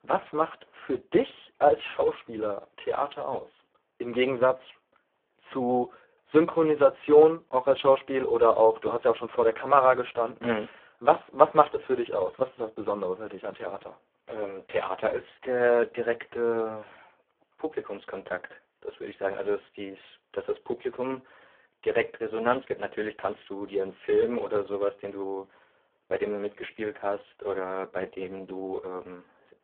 Was macht für dich als Schauspieler Theater aus? Im Gegensatz zu Synchronisation, auch als Schauspiel oder auch, du hast ja auch schon vor der Kamera gestanden. Mhm. Was, was macht es für dich aus? Was ist das Besondere für dich an Theater? Ähm, Theater ist der direkte Publikumskontakt, das würde ich sagen. Also, dass das Publikum. Direkt Resonanz gibt. Natürlich kannst du dir einen Film oder sowas, den du bei dem du mitgespielt hast oder bei dem du ähm,